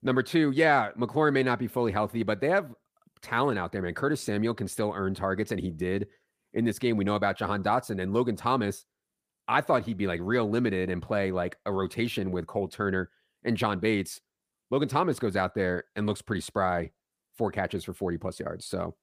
number two, yeah, McLaurin may not be fully healthy, but they have. Talent out there, I man. Curtis Samuel can still earn targets, and he did in this game. We know about Jahan Dotson and Logan Thomas. I thought he'd be like real limited and play like a rotation with Cole Turner and John Bates. Logan Thomas goes out there and looks pretty spry, four catches for 40 plus yards. So